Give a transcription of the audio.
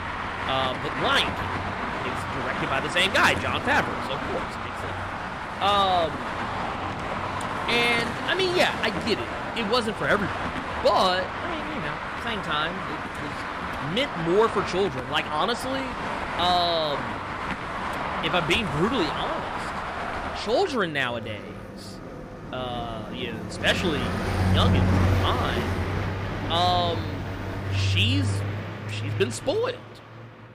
Uh, but Lion King, it's directed by the same guy, John Favreau, so of course it makes sense. Um, and I mean, yeah, I get it. It wasn't for everybody, but I mean, you know, same time, it was meant more for children. Like honestly, um, if I'm being brutally honest, children nowadays, uh, you know, especially you know, youngins like mine, um, she's she's been spoiled.